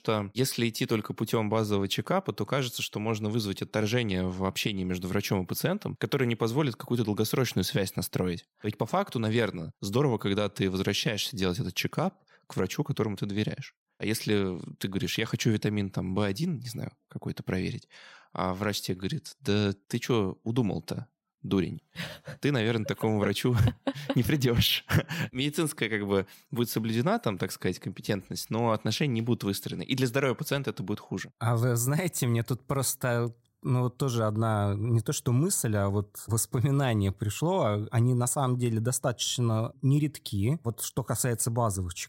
если идти только путем базового чекапа, то кажется, что можно вызвать отторжение в общении между врачом и пациентом, которое не позволит какую-то долгосрочную связь настроить. Ведь по факту, наверное, здорово, когда ты возвращаешься делать этот чекап к врачу, которому ты доверяешь. А если ты говоришь, я хочу витамин там В1, не знаю, какой-то проверить, а врач тебе говорит, да ты что удумал-то? Дурень. Ты, наверное, такому врачу не придешь. Медицинская как бы будет соблюдена, там, так сказать, компетентность, но отношения не будут выстроены. И для здоровья пациента это будет хуже. А вы знаете, мне тут просто ну, вот тоже одна не то, что мысль, а вот воспоминание пришло. Они на самом деле достаточно нередки. Вот что касается базовых